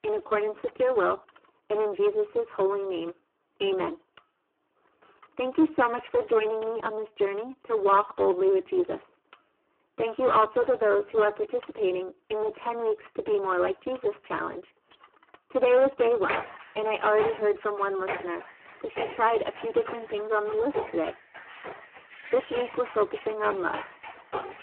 in accordance with your will and in Jesus' holy name. Amen. Thank you so much for joining me on this journey to walk boldly with Jesus. Thank you also to those who are participating in the 10 Weeks to Be More Like Jesus challenge. Today was day one, and I already heard from one listener that she tried a few different things on the list today. This week we're focusing on love.